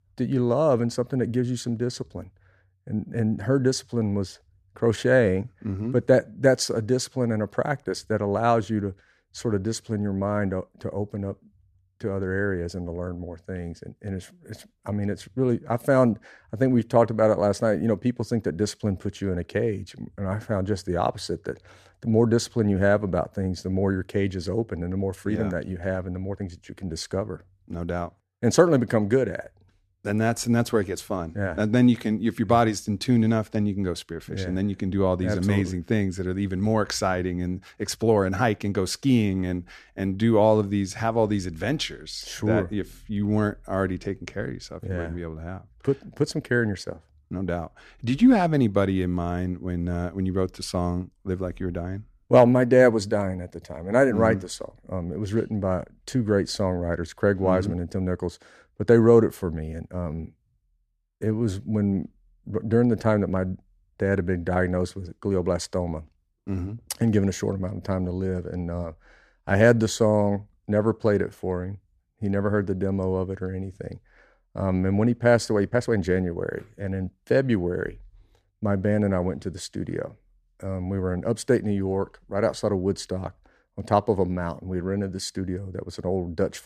That you love and something that gives you some discipline and, and her discipline was crocheting, mm-hmm. but that that's a discipline and a practice that allows you to sort of discipline your mind to, to open up to other areas and to learn more things and, and it's, it's I mean it's really i found I think we've talked about it last night, you know people think that discipline puts you in a cage, and I found just the opposite that the more discipline you have about things, the more your cage is open, and the more freedom yeah. that you have, and the more things that you can discover, no doubt, and certainly become good at. Then that's and that's where it gets fun. Yeah. And then you can, if your body's in tune enough, then you can go spearfishing. Yeah. and then you can do all these yeah, amazing things that are even more exciting and explore and hike and go skiing and and do all of these have all these adventures. Sure. That if you weren't already taking care of yourself, yeah. you wouldn't be able to have. Put, put some care in yourself. No doubt. Did you have anybody in mind when uh, when you wrote the song "Live Like you Were Dying"? Well, my dad was dying at the time, and I didn't mm-hmm. write the song. Um, it was written by two great songwriters, Craig mm-hmm. Wiseman and Tim Nichols. But they wrote it for me. And um it was when, r- during the time that my dad had been diagnosed with glioblastoma mm-hmm. and given a short amount of time to live. And uh, I had the song, never played it for him. He never heard the demo of it or anything. Um, and when he passed away, he passed away in January. And in February, my band and I went to the studio. Um, we were in upstate New York, right outside of Woodstock, on top of a mountain. We rented the studio that was an old Dutch